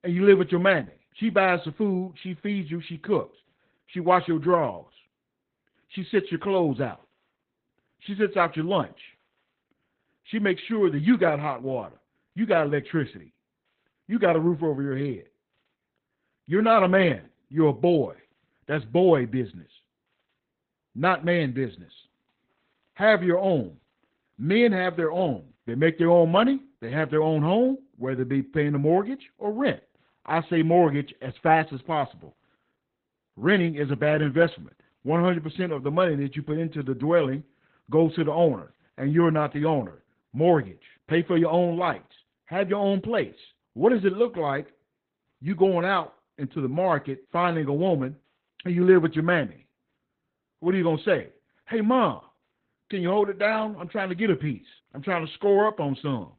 And you live with your mammy. she buys the food. she feeds you. she cooks. she washes your drawers. she sits your clothes out. she sets out your lunch. she makes sure that you got hot water. you got electricity. you got a roof over your head. you're not a man. you're a boy. that's boy business. not man business. have your own. men have their own. they make their own money. they have their own home, whether it be paying a mortgage or rent. I say mortgage as fast as possible. Renting is a bad investment. 100% of the money that you put into the dwelling goes to the owner, and you're not the owner. Mortgage. Pay for your own lights. Have your own place. What does it look like you going out into the market, finding a woman, and you live with your mammy? What are you going to say? Hey, mom, can you hold it down? I'm trying to get a piece, I'm trying to score up on some.